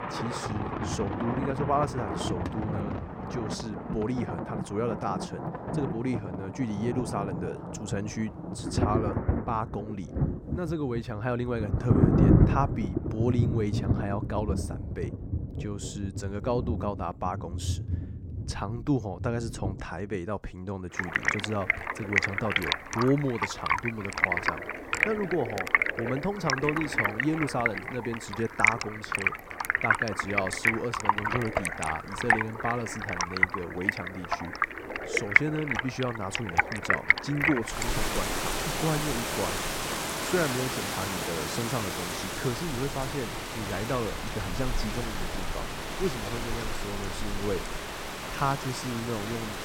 其实首都，应该说巴勒斯坦的首都呢，就是伯利恒，它的主要的大城。这个伯利恒呢，距离耶路撒冷的主城区只差了八公里。那这个围墙还有另外一个很特别的点，它比柏林围墙还要高了三倍，就是整个高度高达八公尺，长度哈、喔、大概是从台北到屏东的距离，你就知道这个围墙到底有多么的长，多么的夸张。那如果哈、喔、我们通常都是从耶路撒冷那边直接搭公车，大概只要十五二十分钟就会抵达以色列跟巴勒斯坦的那一个围墙地区。首先呢，你必须要拿出你的护照，经过重重关卡，一关又一关。虽然没有检查你的身上的东西，可是你会发现你来到了一个很像集中营的地方。为什么会那么样说呢？是因为它就是那种用